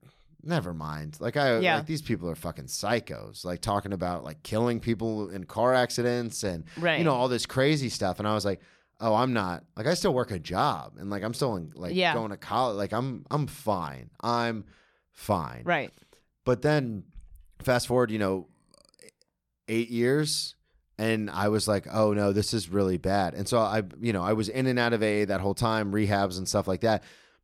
never mind. Like I yeah. like these people are fucking psychos. Like talking about like killing people in car accidents and right. you know all this crazy stuff." And I was like, "Oh, I'm not. Like I still work a job and like I'm still like yeah. going to college. Like I'm I'm fine. I'm fine." Right. But then, fast forward—you know, eight years—and I was like, "Oh no, this is really bad." And so I, you know, I was in and out of AA that whole time, rehabs and stuff like that.